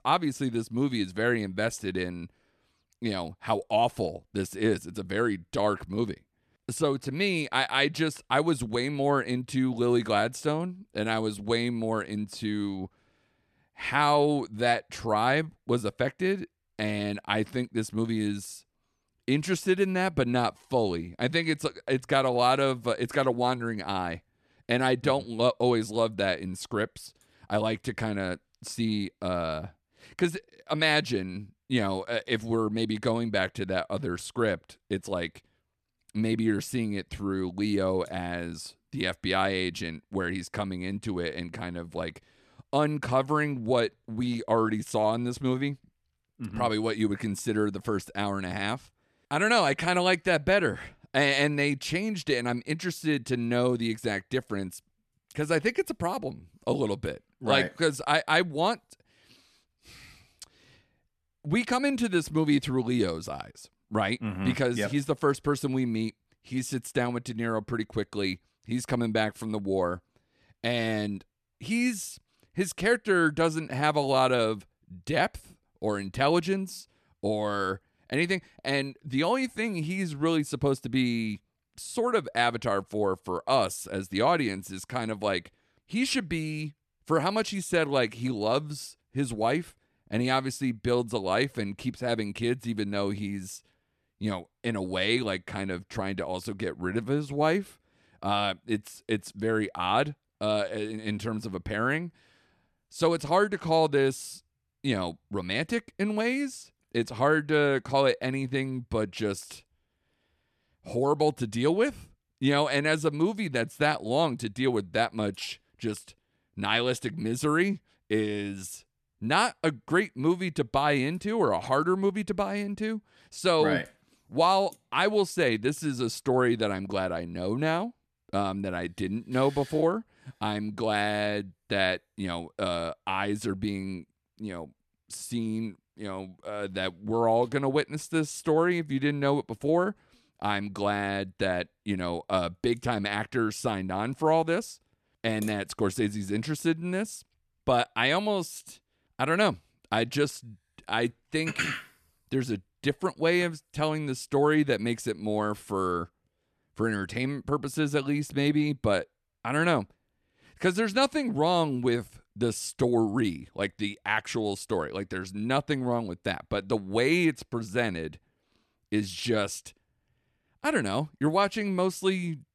obviously this movie is very invested in you know how awful this is it's a very dark movie so to me, I I just I was way more into Lily Gladstone, and I was way more into how that tribe was affected. And I think this movie is interested in that, but not fully. I think it's it's got a lot of it's got a wandering eye, and I don't lo- always love that in scripts. I like to kind of see, because uh, imagine you know if we're maybe going back to that other script, it's like maybe you're seeing it through leo as the fbi agent where he's coming into it and kind of like uncovering what we already saw in this movie mm-hmm. probably what you would consider the first hour and a half i don't know i kind of like that better and, and they changed it and i'm interested to know the exact difference because i think it's a problem a little bit right because like, i i want we come into this movie through leo's eyes Right. Mm -hmm. Because he's the first person we meet. He sits down with De Niro pretty quickly. He's coming back from the war. And he's his character doesn't have a lot of depth or intelligence or anything. And the only thing he's really supposed to be sort of avatar for, for us as the audience, is kind of like he should be for how much he said, like he loves his wife and he obviously builds a life and keeps having kids, even though he's. You know, in a way, like kind of trying to also get rid of his wife, uh, it's it's very odd uh, in, in terms of a pairing. So it's hard to call this, you know, romantic in ways. It's hard to call it anything but just horrible to deal with. You know, and as a movie that's that long to deal with that much just nihilistic misery is not a great movie to buy into or a harder movie to buy into. So. Right while i will say this is a story that i'm glad i know now um, that i didn't know before i'm glad that you know uh, eyes are being you know seen you know uh, that we're all going to witness this story if you didn't know it before i'm glad that you know a uh, big time actor signed on for all this and that Scorsese's interested in this but i almost i don't know i just i think there's a different way of telling the story that makes it more for for entertainment purposes at least maybe but i don't know because there's nothing wrong with the story like the actual story like there's nothing wrong with that but the way it's presented is just i don't know you're watching mostly